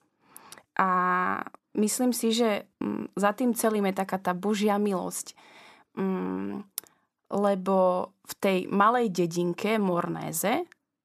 A myslím si, že za tým celým je taká tá božia milosť, um, lebo v tej malej dedinke Mornéze,